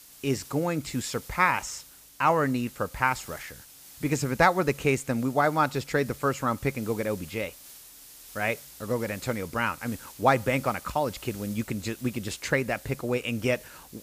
is going to surpass our need for a pass rusher. Because if that were the case, then we, why not just trade the first round pick and go get OBJ, right? Or go get Antonio Brown? I mean, why bank on a college kid when you can just we could just trade that pick away and get